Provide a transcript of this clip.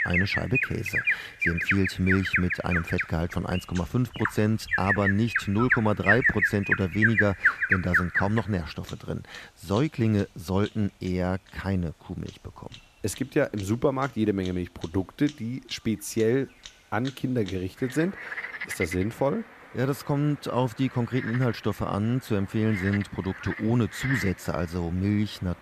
eine Scheibe Käse. Sie empfiehlt Milch mit einem Fettgehalt von 1,5 Prozent, aber nicht 0,3 Prozent oder weniger, denn da sind kaum noch Nährstoffe drin. Säugling Sollten eher keine Kuhmilch bekommen. Es gibt ja im Supermarkt jede Menge Milchprodukte, die speziell an Kinder gerichtet sind. Ist das sinnvoll? Ja, das kommt auf die konkreten Inhaltsstoffe an. Zu empfehlen sind Produkte ohne Zusätze, also Milch,